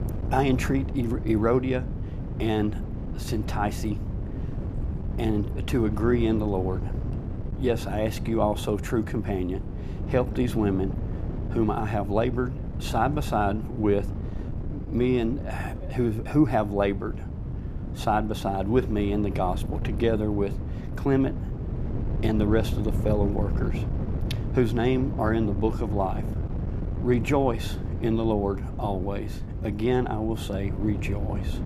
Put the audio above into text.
I entreat Erodia and Syntice and to agree in the Lord. Yes, I ask you also true companion, help these women whom I have labored side by side with me who who have labored side by side with me in the gospel, together with Clement and the rest of the fellow workers whose name are in the book of life rejoice in the lord always again i will say rejoice